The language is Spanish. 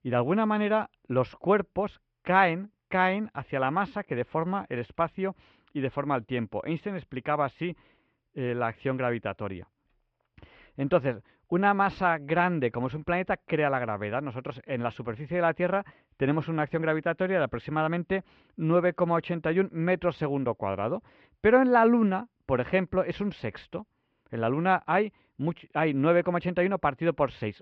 y de alguna manera los cuerpos caen Caen hacia la masa que deforma el espacio y deforma el tiempo. Einstein explicaba así eh, la acción gravitatoria. Entonces, una masa grande como es un planeta crea la gravedad. Nosotros en la superficie de la Tierra tenemos una acción gravitatoria de aproximadamente 9,81 metros segundo cuadrado. Pero en la Luna, por ejemplo, es un sexto. En la Luna hay, much- hay 9,81 partido por 6,